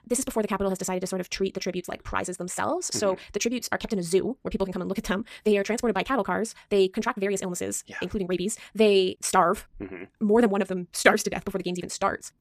this is before the capital has decided to sort of treat the tributes like prizes themselves mm-hmm. so the tributes are kept in a zoo where people can come and look at them they are transported by cattle cars they contract various illnesses yeah. including rabies they starve mm-hmm. more than one of them starves to death before the games even starts